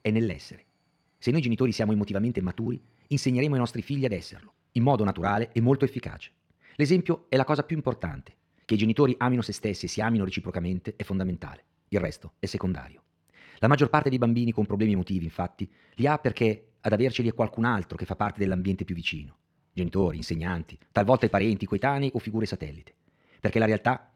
è nell'essere. Se noi genitori siamo emotivamente maturi, insegneremo ai nostri figli ad esserlo in modo naturale e molto efficace. L'esempio è la cosa più importante. Che i genitori amino se stessi e si amino reciprocamente è fondamentale. Il resto è secondario. La maggior parte dei bambini con problemi emotivi, infatti, li ha perché ad averceli è qualcun altro che fa parte dell'ambiente più vicino. Genitori, insegnanti, talvolta i parenti, coetanei o figure satellite. Perché la realtà